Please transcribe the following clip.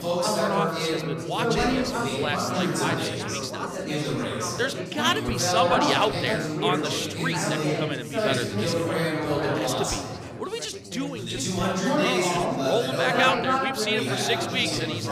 the front office has been watching this for the last like five, six weeks now. There's gotta be somebody out there on the street that could come in and be better than this guy. Has to be what are we just doing just oh well, let's just roll him back out there we've seen him for six weeks and he's